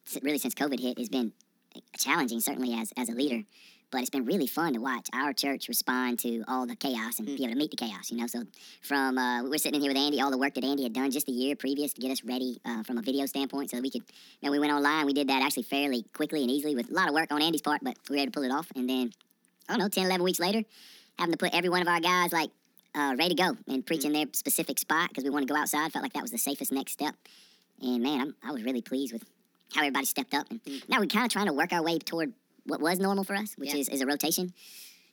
really since COVID hit has been challenging. Certainly as as a leader. But it's been really fun to watch our church respond to all the chaos and mm. be able to meet the chaos, you know? So, from uh, we're sitting in here with Andy, all the work that Andy had done just the year previous to get us ready uh, from a video standpoint so that we could, and we went online, we did that actually fairly quickly and easily with a lot of work on Andy's part, but we were able to pull it off. And then, I don't know, 10, 11 weeks later, having to put every one of our guys like, uh, ready to go and preach mm. in their specific spot because we want to go outside felt like that was the safest next step and man i'm i was really pleased with how everybody stepped up and mm. now we're kind of trying to work our way toward what was normal for us which yeah. is is a rotation